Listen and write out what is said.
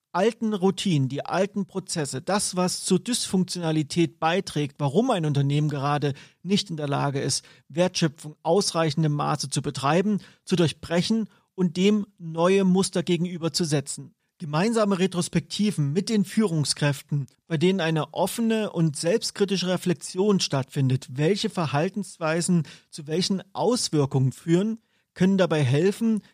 alten Routinen, die alten Prozesse, das, was zur Dysfunktionalität beiträgt, warum ein Unternehmen gerade nicht in der Lage ist, Wertschöpfung ausreichendem Maße zu betreiben, zu durchbrechen und dem neue Muster gegenüber zu setzen. Gemeinsame Retrospektiven mit den Führungskräften, bei denen eine offene und selbstkritische Reflexion stattfindet, welche Verhaltensweisen zu welchen Auswirkungen führen, können dabei helfen,